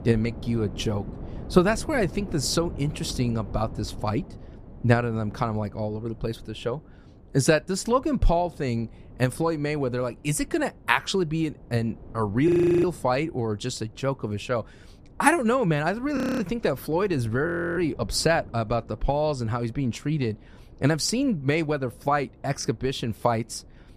and make you a joke. So that's where I think that's so interesting about this fight. Now that I'm kind of like all over the place with the show is that this Logan Paul thing and Floyd Mayweather, like, is it going to actually be an, an, a real fight or just a joke of a show? I don't know, man. I really think that Floyd is very upset about the Pauls and how he's being treated. And I've seen Mayweather fight exhibition fights